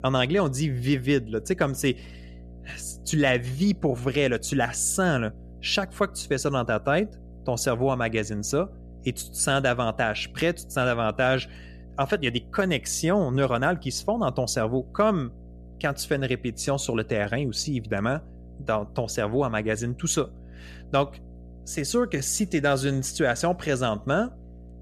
en anglais on dit vivide, tu sais comme c'est, tu la vis pour vrai, là, tu la sens. Là. Chaque fois que tu fais ça dans ta tête, ton cerveau emmagasine ça et tu te sens davantage prêt, tu te sens davantage. En fait, il y a des connexions neuronales qui se font dans ton cerveau comme quand tu fais une répétition sur le terrain aussi, évidemment, dans ton cerveau en magazine, tout ça. Donc, c'est sûr que si tu es dans une situation présentement,